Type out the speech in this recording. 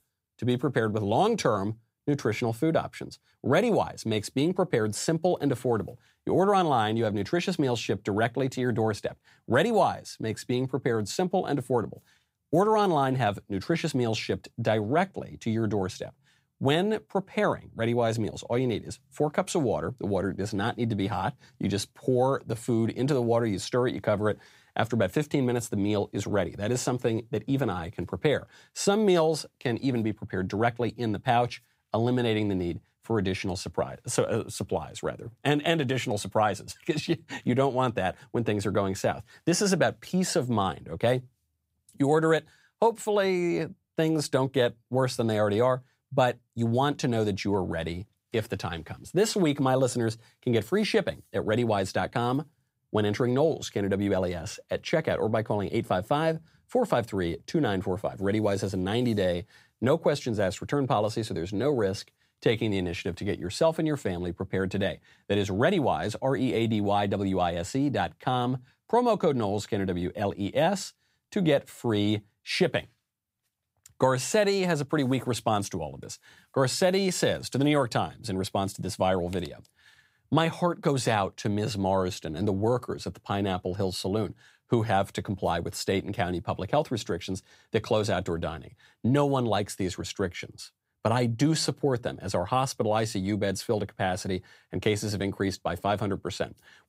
to be prepared with long term nutritional food options. ReadyWise makes being prepared simple and affordable. You order online, you have nutritious meals shipped directly to your doorstep. ReadyWise makes being prepared simple and affordable. Order online, have nutritious meals shipped directly to your doorstep. When preparing ReadyWise meals, all you need is four cups of water. The water does not need to be hot. You just pour the food into the water, you stir it, you cover it. After about 15 minutes, the meal is ready. That is something that even I can prepare. Some meals can even be prepared directly in the pouch, eliminating the need for additional surprise, so, uh, supplies rather, and, and additional surprises, because you, you don't want that when things are going south. This is about peace of mind, okay? You order it. Hopefully, things don't get worse than they already are, but you want to know that you are ready if the time comes. This week, my listeners can get free shipping at ReadyWise.com when entering Knowles, K-N-O-W-L-E-S at checkout or by calling 855 453 2945. ReadyWise has a 90 day, no questions asked return policy, so there's no risk taking the initiative to get yourself and your family prepared today. That is ReadyWise, R E A D Y W I S E.com. Promo code Knowles, K-N-O-W-L-E-S to get free shipping. Garcetti has a pretty weak response to all of this. Garcetti says to the New York Times in response to this viral video My heart goes out to Ms. Marsden and the workers at the Pineapple Hill Saloon who have to comply with state and county public health restrictions that close outdoor dining. No one likes these restrictions but i do support them as our hospital icu beds fill to capacity and cases have increased by